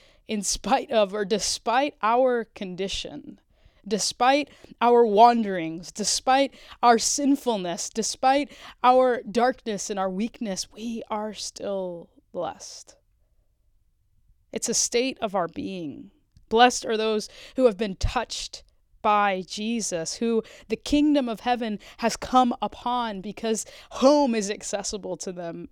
in spite of or despite our condition, despite our wanderings, despite our sinfulness, despite our darkness and our weakness, we are still blessed. It's a state of our being. Blessed are those who have been touched by Jesus, who the kingdom of heaven has come upon, because home is accessible to them